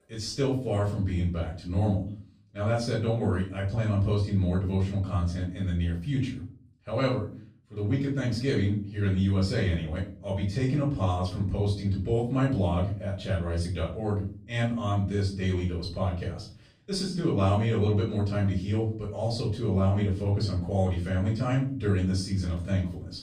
it's still far from being back to normal. Now that said, don't worry, I plan on posting more devotional content in the near future. However, for the week of Thanksgiving, here in the USA anyway, I'll be taking a pause from posting to both my blog at org and on this daily dose podcast. This is to allow me a little bit more time to heal, but also to allow me to focus on quality family time during this season of thankfulness.